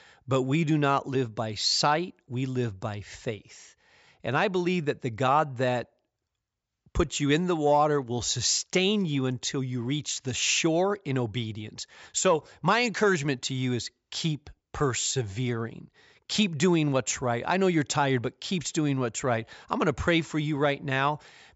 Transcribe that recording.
but we do not live by sight, we live by faith. And I believe that the God that puts you in the water will sustain you until you reach the shore in obedience. So, my encouragement to you is keep persevering keep doing what's right. I know you're tired, but keep's doing what's right. I'm going to pray for you right now